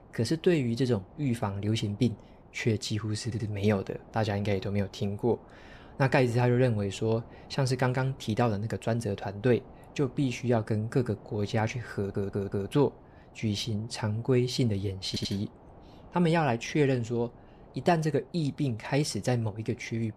可是对于这种预防流行病，却几乎是没有的。大家应该也都没有听过。那盖茨他就认为说，像是刚刚提到的那个专责团队，就必须要跟各个国家去合作，举行常规性的演习。他们要来确认说，一旦这个疫病开始在某一个区域